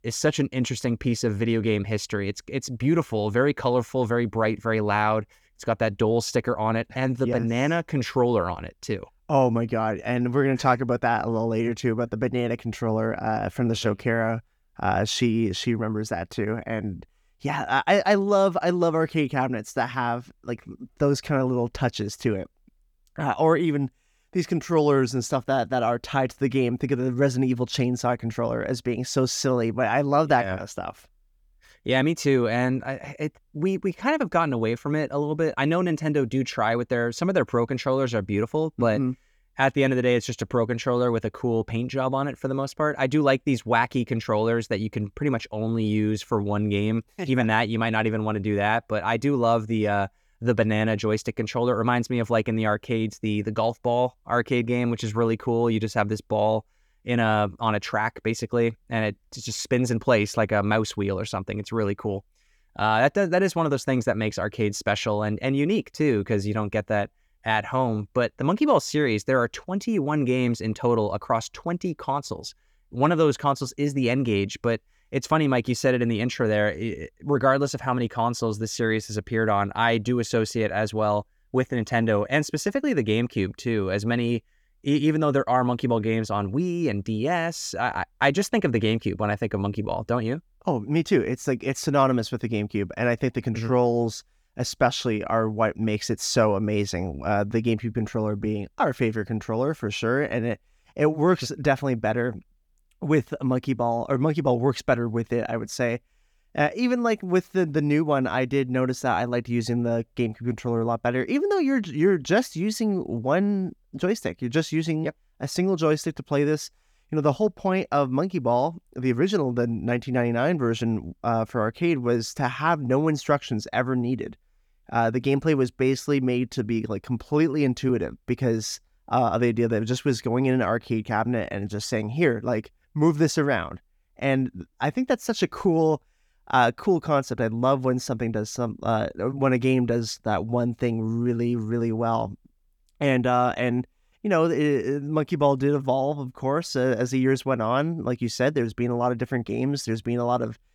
is such an interesting piece of video game history. It's it's beautiful, very colorful, very bright, very loud. It's got that Dole sticker on it and the yes. banana controller on it too. Oh my god! And we're gonna talk about that a little later too about the banana controller uh, from the Shokara. Uh, she she remembers that too. And, yeah, I, I love I love arcade cabinets that have like those kind of little touches to it uh, or even these controllers and stuff that, that are tied to the game. Think of the Resident Evil chainsaw controller as being so silly. But I love that yeah. kind of stuff, yeah, me too. And I, it we we kind of have gotten away from it a little bit. I know Nintendo do try with their some of their pro controllers are beautiful, mm-hmm. but at the end of the day, it's just a pro controller with a cool paint job on it. For the most part, I do like these wacky controllers that you can pretty much only use for one game. Even that, you might not even want to do that. But I do love the uh, the banana joystick controller. It reminds me of like in the arcades, the the golf ball arcade game, which is really cool. You just have this ball in a on a track basically, and it just spins in place like a mouse wheel or something. It's really cool. Uh, that does, that is one of those things that makes arcades special and and unique too, because you don't get that. At home, but the Monkey Ball series, there are 21 games in total across 20 consoles. One of those consoles is the N Gage, but it's funny, Mike, you said it in the intro there. Regardless of how many consoles this series has appeared on, I do associate as well with Nintendo and specifically the GameCube too. As many, even though there are Monkey Ball games on Wii and DS, I, I just think of the GameCube when I think of Monkey Ball, don't you? Oh, me too. It's like it's synonymous with the GameCube, and I think the controls especially are what makes it so amazing uh, the GameCube controller being our favorite controller for sure and it it works definitely better with Monkey Ball or Monkey Ball works better with it I would say uh, even like with the, the new one I did notice that I liked using the GameCube controller a lot better even though you're you're just using one joystick you're just using yep. a single joystick to play this you know, the whole point of Monkey Ball, the original, the nineteen ninety nine version, uh, for arcade was to have no instructions ever needed. Uh the gameplay was basically made to be like completely intuitive because uh, of the idea that it just was going in an arcade cabinet and just saying, Here, like move this around. And I think that's such a cool, uh, cool concept. I love when something does some uh when a game does that one thing really, really well. And uh and you know, it, it, Monkey Ball did evolve, of course, uh, as the years went on. Like you said, there's been a lot of different games. There's been a lot of